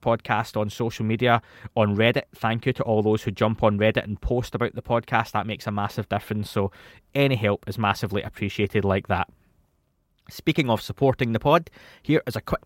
on social media, on Reddit. Thank you to all those who jump on Reddit and post about the podcast. That makes a massive difference. So, any help is massively appreciated like that. Speaking of supporting the pod, here is a quick